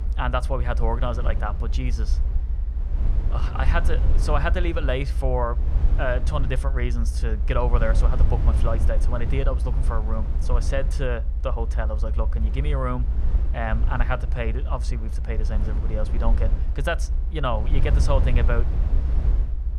And that's why we had to organize it like that. But Jesus, uh, I had to. So I had to leave it late for a ton of different reasons to get over there. So I had to book my flights late. So when I did, I was looking for a room. So I said to the hotel, I was like, "Look, can you give me a room?" Um, and I had to pay. The, obviously, we have to pay the same as everybody else. We don't get because that's you know you get this whole thing about